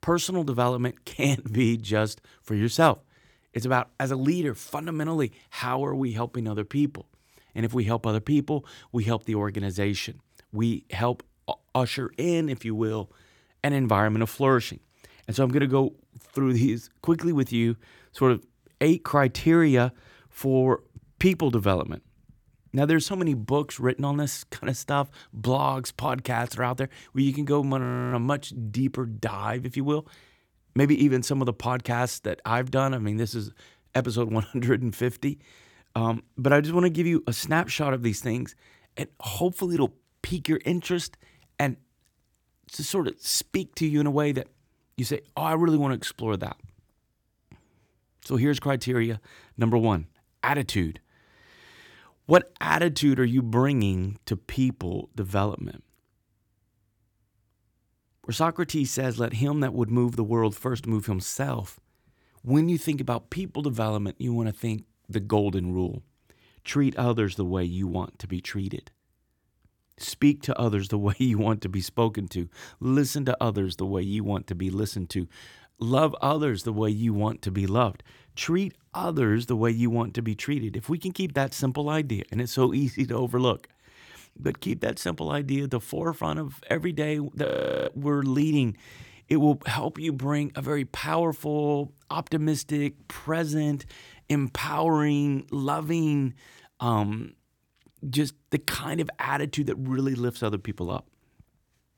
Personal development can't be just for yourself. It's about, as a leader, fundamentally, how are we helping other people? And if we help other people, we help the organization. We help. Usher in, if you will, an environment of flourishing, and so I'm going to go through these quickly with you, sort of eight criteria for people development. Now, there's so many books written on this kind of stuff, blogs, podcasts are out there where you can go on a much deeper dive, if you will. Maybe even some of the podcasts that I've done. I mean, this is episode 150, um, but I just want to give you a snapshot of these things, and hopefully, it'll pique your interest and to sort of speak to you in a way that you say, Oh, I really want to explore that. So here's criteria number one attitude. What attitude are you bringing to people development? Where Socrates says, Let him that would move the world first move himself. When you think about people development, you want to think the golden rule treat others the way you want to be treated speak to others the way you want to be spoken to listen to others the way you want to be listened to love others the way you want to be loved treat others the way you want to be treated if we can keep that simple idea and it's so easy to overlook but keep that simple idea the forefront of every day that we're leading it will help you bring a very powerful optimistic present empowering loving um, just the kind of attitude that really lifts other people up.